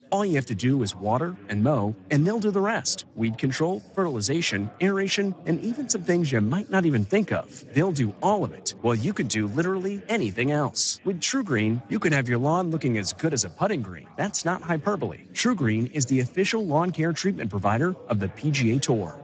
All you have to do is water and mow, and they'll do the rest: weed control, fertilization, aeration, and even some things you might not even think of. They'll do all of it, while you can do literally anything else. With True Green, you can have your lawn looking as good as a putting green. That's not hyperbole. True Green is the official lawn care treatment provider of the PGA Tour.